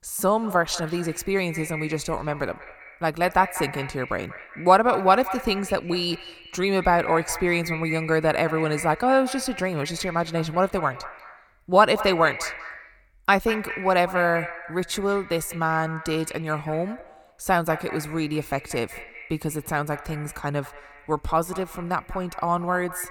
some version of these experiences and we just don't remember them? Like, let that sink into your brain. What about, what if the things that we dream about or experience when we're younger that everyone is like, oh, it was just a dream, it was just your imagination. What if they weren't? What if they weren't? I think whatever ritual this man did in your home sounds like it was really effective because it sounds like things kind of were positive from that point onwards.